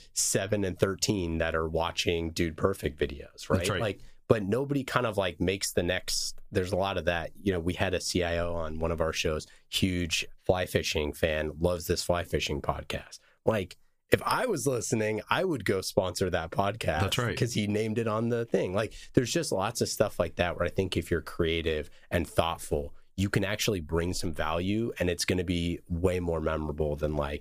7 and 13 that are watching Dude Perfect videos, right? right? Like but nobody kind of like makes the next there's a lot of that. You know, we had a CIO on one of our shows, huge fly fishing fan, loves this fly fishing podcast. Like if I was listening, I would go sponsor that podcast. That's right, because he named it on the thing. Like, there's just lots of stuff like that where I think if you're creative and thoughtful, you can actually bring some value, and it's going to be way more memorable than